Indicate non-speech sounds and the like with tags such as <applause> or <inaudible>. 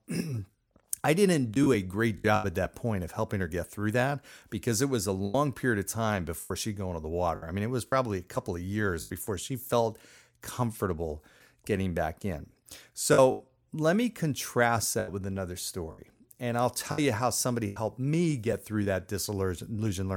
<clears throat> I didn't do a great job at that point of helping her get through that because it was a long period of time before she'd go into the water. I mean, it was probably a couple of years before she felt comfortable getting back in. So let me contrast that with another story. And I'll tell you how somebody helped me get through that disillusioned